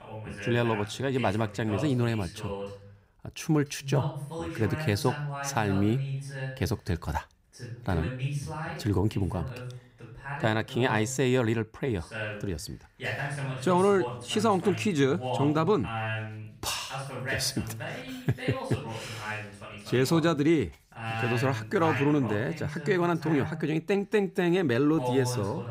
줄리아 로버츠가 이제 마지막 장면에서 이 노래에 맞춰 아, 춤을 추죠. 어, 그래도 계속 삶이 계속될 거다. 라는 음, 즐거운 기분과 함께. 다이나 킹의 I say a little prayer 들이었습니다. 자, 오늘 시사 엉뚱 퀴즈 정답은 파! 였습니다. 제소자들이 교도소를 학교라고 부르는데, 자, 학교에 관한 동요, 학교적이땡땡땡의 멜로디에서